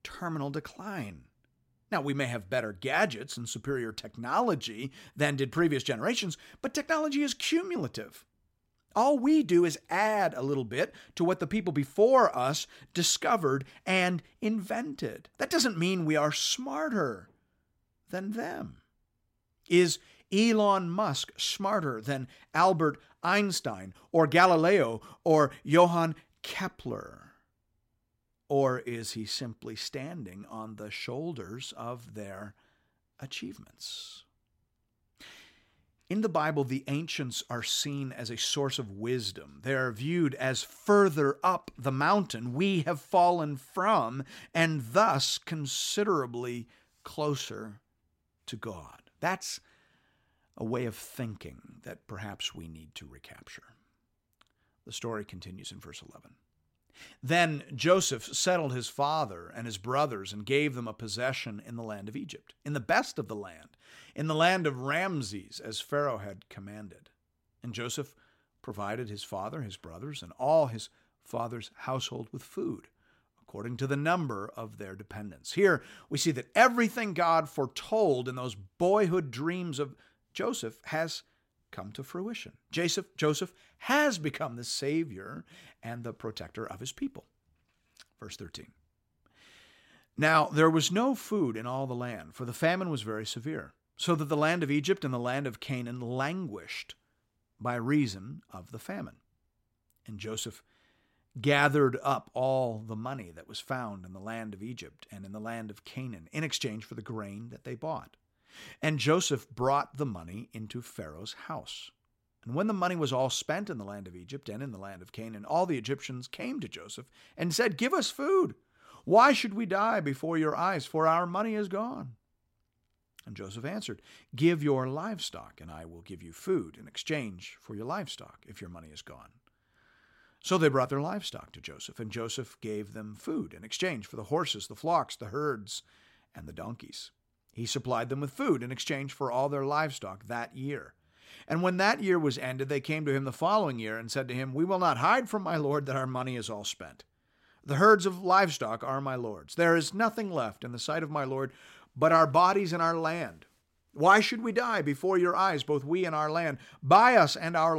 terminal decline now we may have better gadgets and superior technology than did previous generations but technology is cumulative all we do is add a little bit to what the people before us discovered and invented that doesn't mean we are smarter than them is Elon Musk smarter than Albert Einstein or Galileo or Johann Kepler? Or is he simply standing on the shoulders of their achievements? In the Bible, the ancients are seen as a source of wisdom. They are viewed as further up the mountain we have fallen from and thus considerably closer to God. That's a way of thinking that perhaps we need to recapture. The story continues in verse 11. Then Joseph settled his father and his brothers and gave them a possession in the land of Egypt, in the best of the land, in the land of Ramses, as Pharaoh had commanded. And Joseph provided his father, his brothers, and all his father's household with food. According to the number of their dependents. Here we see that everything God foretold in those boyhood dreams of Joseph has come to fruition. Joseph has become the Savior and the protector of his people. Verse 13. Now there was no food in all the land, for the famine was very severe, so that the land of Egypt and the land of Canaan languished by reason of the famine. And Joseph. Gathered up all the money that was found in the land of Egypt and in the land of Canaan in exchange for the grain that they bought. And Joseph brought the money into Pharaoh's house. And when the money was all spent in the land of Egypt and in the land of Canaan, all the Egyptians came to Joseph and said, Give us food. Why should we die before your eyes, for our money is gone? And Joseph answered, Give your livestock, and I will give you food in exchange for your livestock, if your money is gone. So they brought their livestock to Joseph, and Joseph gave them food in exchange for the horses, the flocks, the herds, and the donkeys. He supplied them with food in exchange for all their livestock that year. And when that year was ended, they came to him the following year and said to him, We will not hide from my Lord that our money is all spent. The herds of livestock are my Lord's. There is nothing left in the sight of my Lord but our bodies and our land. Why should we die before your eyes, both we and our land? Buy us and our